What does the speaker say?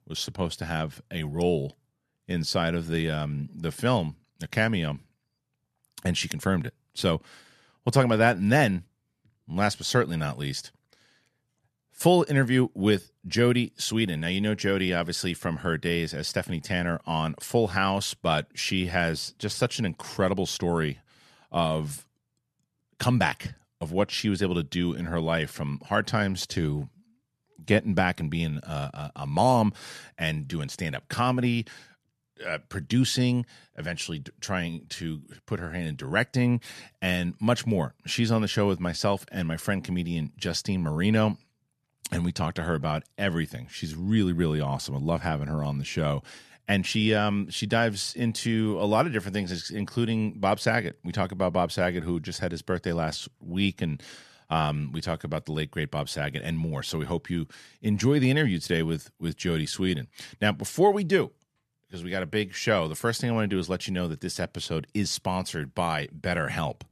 was supposed to have a role inside of the um, the film the cameo and she confirmed it so we'll talk about that and then last but certainly not least full interview with jody sweden now you know jody obviously from her days as stephanie tanner on full house but she has just such an incredible story of comeback of what she was able to do in her life from hard times to getting back and being a, a, a mom and doing stand-up comedy uh, producing eventually trying to put her hand in directing and much more she's on the show with myself and my friend comedian justine marino and we talk to her about everything. She's really, really awesome. I love having her on the show, and she um, she dives into a lot of different things, including Bob Saget. We talk about Bob Saget, who just had his birthday last week, and um, we talk about the late great Bob Saget and more. So we hope you enjoy the interview today with with Jody Sweden. Now, before we do, because we got a big show, the first thing I want to do is let you know that this episode is sponsored by BetterHelp.